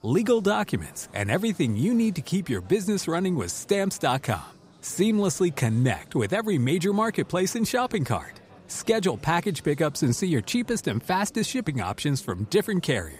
legal documents, and everything you need to keep your business running with Stamps.com seamlessly connect with every major marketplace and shopping cart. Schedule package pickups and see your cheapest and fastest shipping options from different